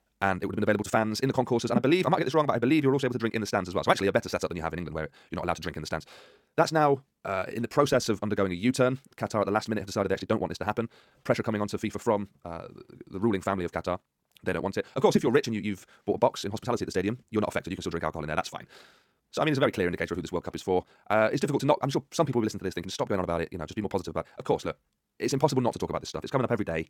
And it would have been available to fans in the concourses and I believe I might get this wrong but I believe you were also able to drink in the stands as well. So actually a better setup than you have in England where you're not allowed to drink in the stands. That's now uh, in the process of undergoing a U turn. Qatar, at the last minute, have decided they actually don't want this to happen. Pressure coming onto FIFA from uh, the ruling family of Qatar. They don't want it. Of course, if you're rich and you, you've bought a box in hospitality at the stadium, you're not affected. You can still drink alcohol in there. That's fine. So, I mean, it's a very clear indicator of who this World Cup is for. Uh, it's difficult to not. I'm sure some people will be listening to this, thinking, "Just stop going on about it." You know, just be more positive about. It. Of course, look, it's impossible not to talk about this stuff. It's coming up every day.